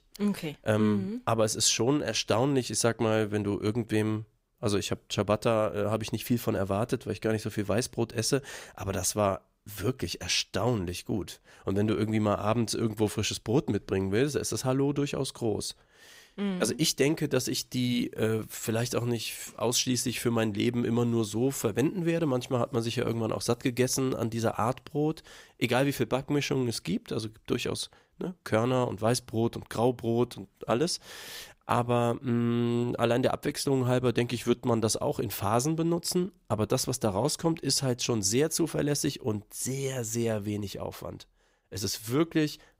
Okay. Ähm, mhm. Aber es ist schon erstaunlich, ich sag mal, wenn du irgendwem. Also ich habe Ciabatta habe ich nicht viel von erwartet, weil ich gar nicht so viel Weißbrot esse. Aber das war wirklich erstaunlich gut. Und wenn du irgendwie mal abends irgendwo frisches Brot mitbringen willst, ist das Hallo durchaus groß. Mhm. Also ich denke, dass ich die äh, vielleicht auch nicht ausschließlich für mein Leben immer nur so verwenden werde. Manchmal hat man sich ja irgendwann auch satt gegessen an dieser Art Brot. Egal wie viel Backmischung es gibt, also gibt durchaus ne, Körner und Weißbrot und Graubrot und alles. Aber mh, allein der Abwechslung halber, denke ich, wird man das auch in Phasen benutzen. Aber das, was da rauskommt, ist halt schon sehr zuverlässig und sehr, sehr wenig Aufwand. Es ist wirklich